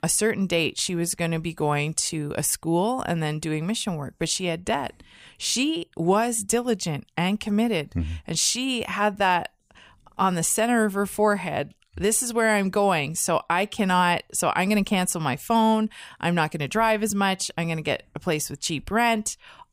a certain date, she was going to be going to a school and then doing mission work, but she had debt. She was diligent and committed, mm-hmm. and she had that on the center of her forehead. This is where I'm going, so I cannot, so I'm going to cancel my phone. I'm not going to drive as much. I'm going to get a place with cheap rent.